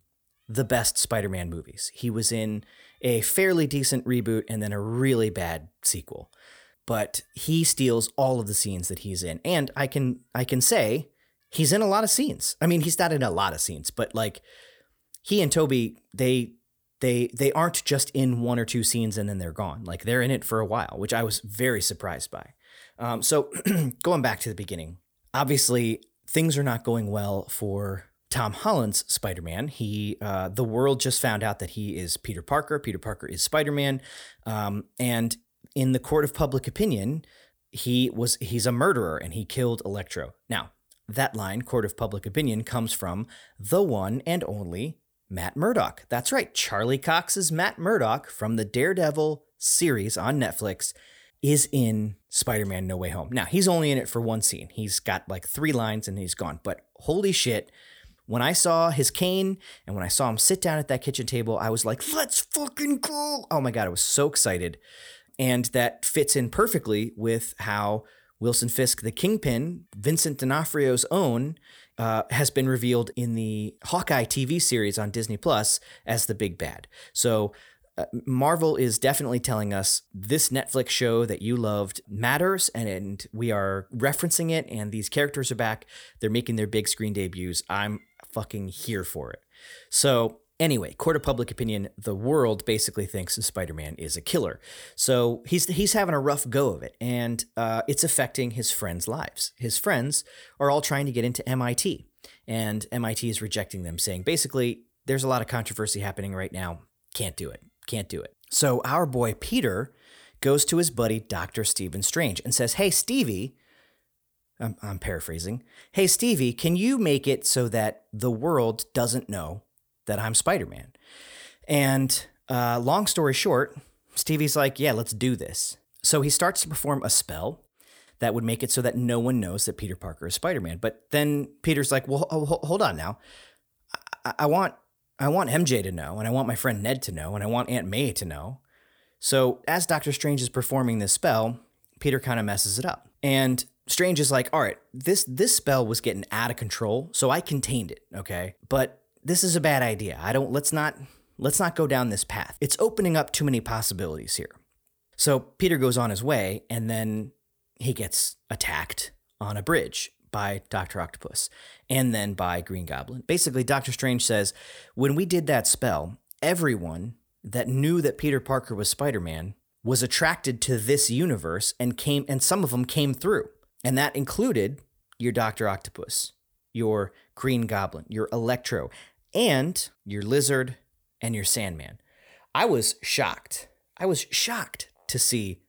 the best Spider-Man movies. He was in a fairly decent reboot and then a really bad sequel. But he steals all of the scenes that he's in, and I can I can say he's in a lot of scenes. I mean, he's not in a lot of scenes, but like he and Toby they. They, they aren't just in one or two scenes and then they're gone. Like they're in it for a while, which I was very surprised by. Um, so going back to the beginning, obviously things are not going well for Tom Holland's Spider Man. He uh, the world just found out that he is Peter Parker. Peter Parker is Spider Man, um, and in the court of public opinion, he was he's a murderer and he killed Electro. Now that line, court of public opinion, comes from the one and only. Matt Murdock. That's right. Charlie Cox's Matt Murdock from the Daredevil series on Netflix is in Spider Man No Way Home. Now, he's only in it for one scene. He's got like three lines and he's gone. But holy shit, when I saw his cane and when I saw him sit down at that kitchen table, I was like, let's fucking go. Oh my God. I was so excited. And that fits in perfectly with how. Wilson Fisk, the kingpin, Vincent D'Onofrio's own, uh, has been revealed in the Hawkeye TV series on Disney Plus as the Big Bad. So, uh, Marvel is definitely telling us this Netflix show that you loved matters and, and we are referencing it, and these characters are back. They're making their big screen debuts. I'm fucking here for it. So, Anyway, court of public opinion, the world basically thinks Spider Man is a killer. So he's, he's having a rough go of it and uh, it's affecting his friends' lives. His friends are all trying to get into MIT and MIT is rejecting them, saying, basically, there's a lot of controversy happening right now. Can't do it. Can't do it. So our boy Peter goes to his buddy, Dr. Stephen Strange, and says, Hey, Stevie, I'm, I'm paraphrasing. Hey, Stevie, can you make it so that the world doesn't know? That I'm Spider-Man, and uh, long story short, Stevie's like, "Yeah, let's do this." So he starts to perform a spell that would make it so that no one knows that Peter Parker is Spider-Man. But then Peter's like, "Well, ho- ho- hold on now. I-, I want I want MJ to know, and I want my friend Ned to know, and I want Aunt May to know." So as Doctor Strange is performing this spell, Peter kind of messes it up, and Strange is like, "All right, this this spell was getting out of control, so I contained it." Okay, but this is a bad idea. I don't let's not let's not go down this path. It's opening up too many possibilities here. So, Peter goes on his way and then he gets attacked on a bridge by Doctor Octopus and then by Green Goblin. Basically, Doctor Strange says, "When we did that spell, everyone that knew that Peter Parker was Spider-Man was attracted to this universe and came and some of them came through. And that included your Doctor Octopus, your Green Goblin, your Electro, and your lizard and your sandman. I was shocked. I was shocked to see